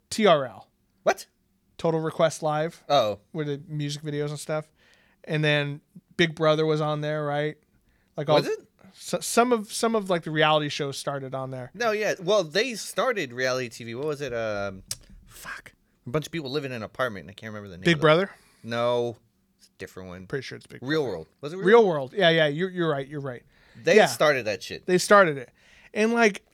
TRL, what? Total Request Live. Oh, With the music videos and stuff. And then Big Brother was on there, right? Like all, was it? So, some of some of like the reality shows started on there. No, yeah. Well, they started reality TV. What was it? A um, fuck. A bunch of people live in an apartment, and I can't remember the Big name. Big Brother. Of no, It's a different one. Pretty sure it's Big. Real Big World. World. Was it Real, Real World? World? Yeah, yeah. You're you're right. You're right. They yeah. started that shit. They started it, and like,